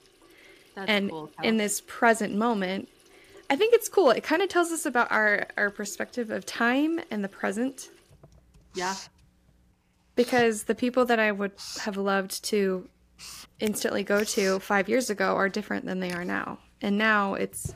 That's and cool. in me. this present moment i think it's cool it kind of tells us about our our perspective of time and the present yeah because the people that i would have loved to Instantly go to five years ago are different than they are now. And now it's